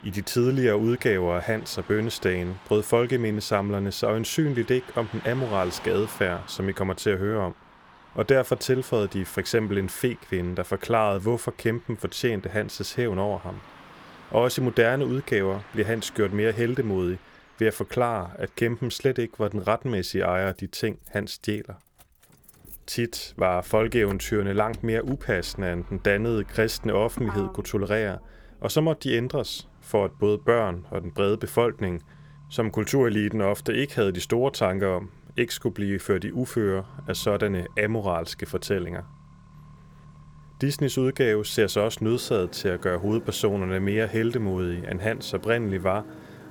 I de tidligere udgaver af Hans og Bønnesdagen brød folkemindesamlerne så ønsynligt ikke om den amoralske adfærd, som vi kommer til at høre om, og derfor tilføjede de f.eks. en fekvinde, der forklarede, hvorfor kæmpen fortjente Hanses hævn over ham. Og også i moderne udgaver bliver Hans gjort mere heldemodig ved at forklare, at kæmpen slet ikke var den retmæssige ejer af de ting, Hans stjæler. Tit var folkeeventyrene langt mere upassende, end den dannede kristne offentlighed kunne tolerere, og så måtte de ændres, for at både børn og den brede befolkning, som kultureliten ofte ikke havde de store tanker om, ikke skulle blive ført i uføre af sådanne amoralske fortællinger. Disneys udgave ser så også nødsaget til at gøre hovedpersonerne mere heldemodige end hans så brindelig var,